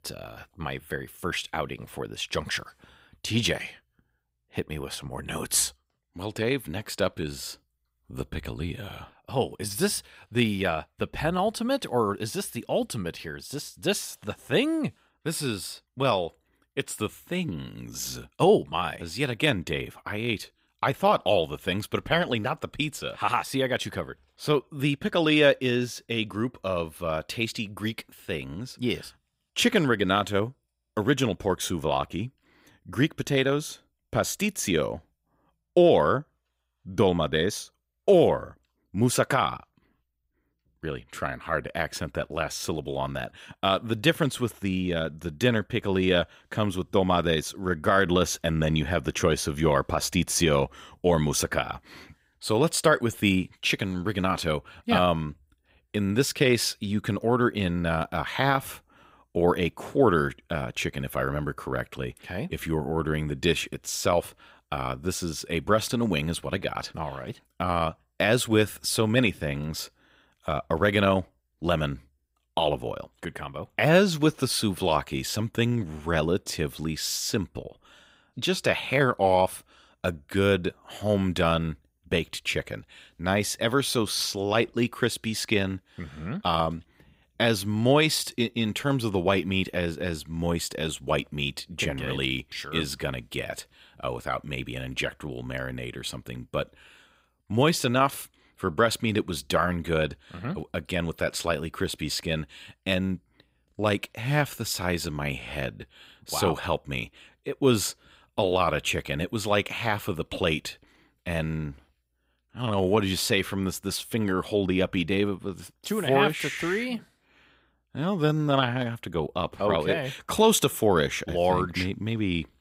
uh, my very first outing for this juncture. TJ, hit me with some more notes. Well, Dave, next up is. The piccalia. Oh, is this the uh, the penultimate, or is this the ultimate? Here is this this the thing? This is well, it's the things. Oh my! As yet again, Dave, I ate. I thought all the things, but apparently not the pizza. Haha, See, I got you covered. So the piccalia is a group of uh, tasty Greek things. Yes, chicken rigonato, original pork souvlaki, Greek potatoes, pastizio, or dolmades. Or musaka. Really trying hard to accent that last syllable on that. Uh, the difference with the, uh, the dinner piccolia comes with domades regardless, and then you have the choice of your pastizio or musaka. So let's start with the chicken rigonato. Yeah. Um, in this case, you can order in uh, a half or a quarter uh, chicken, if I remember correctly. Okay. If you're ordering the dish itself, uh, this is a breast and a wing is what I got. All right. Uh as with so many things, uh, oregano, lemon, olive oil. Good combo. As with the souvlaki, something relatively simple. Just a hair off a good home-done baked chicken. Nice ever so slightly crispy skin. Mm-hmm. Um as moist in terms of the white meat as as moist as white meat generally okay, sure. is gonna get uh, without maybe an injectable marinade or something, but moist enough for breast meat. It was darn good. Uh-huh. Again with that slightly crispy skin and like half the size of my head. Wow. So help me, it was a lot of chicken. It was like half of the plate, and I don't know what did you say from this this finger holdy uppy, David? Two and, and a half to three. Well, then, then I have to go up probably okay. close to four ish. Large. I think. maybe